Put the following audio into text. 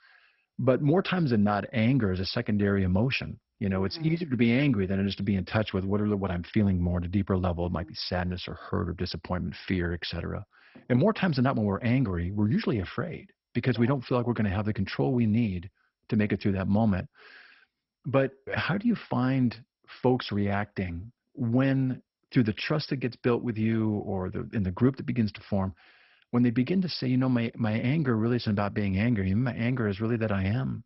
but more times than not anger is a secondary emotion you know it's mm-hmm. easier to be angry than it is to be in touch with what, are the, what i'm feeling more at a deeper level it might be sadness or hurt or disappointment fear etc and more times than not when we're angry we're usually afraid because yes. we don't feel like we're going to have the control we need to make it through that moment but how do you find folks reacting when through the trust that gets built with you or the, in the group that begins to form when they begin to say you know my, my anger really isn't about being angry my anger is really that i am